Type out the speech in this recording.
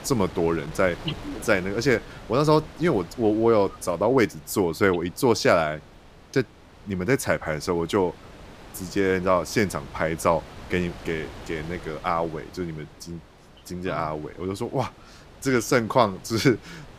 这么多人在在那个，而且我那时候因为我我我有找到位置坐，所以我一坐下来，在你们在彩排的时候，我就直接你知道现场拍照给你给给那个阿伟，就是你们经金家阿伟，我就说哇，这个盛况就是